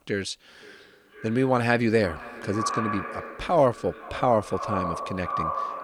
Then we want to have you there because it's going to be a powerful, powerful time of connecting